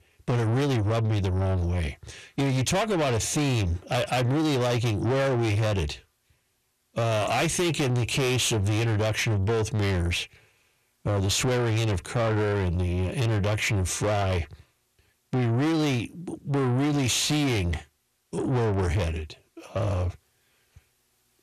but it really rubbed me the wrong way. You know, you talk about a theme. I, I'm really liking. Where are we headed? Uh, I think in the case of the introduction of both mayors. Uh, the swearing in of Carter and the introduction of Fry, we really were really seeing where we're headed. Uh,